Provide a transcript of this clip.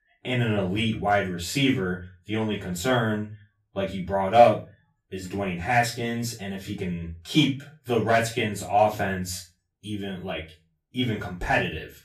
in an elite wide receiver. The only concern like you brought up is Dwayne Haskins and if he can keep the Redskins offense even like, even competitive,